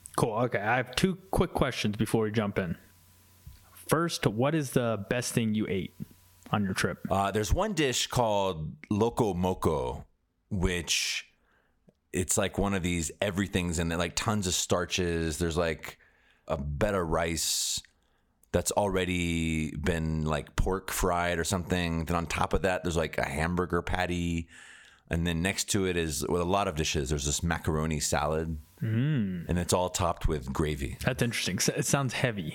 Cool. Okay. I have two quick questions before we jump in. First, what is the best thing you ate on your trip? Uh, there's one dish called loco moco, which it's like one of these everything's in it like tons of starches there's like a better rice that's already been like pork fried or something then on top of that there's like a hamburger patty and then next to it is with well, a lot of dishes there's this macaroni salad mm. and it's all topped with gravy that's interesting it sounds heavy